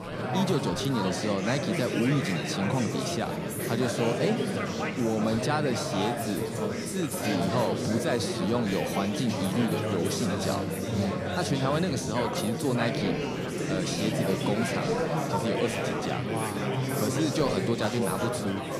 。一九九七年的时候，Nike 在无预警的情况底下，他就说：“哎、欸，我们家的鞋子自此以后不再使用有环境疑虑的油性胶。”嗯，那全台湾那个时候其实做 Nike 呃鞋子的工厂其实有二十几家，哇，可是就很多家就拿不出。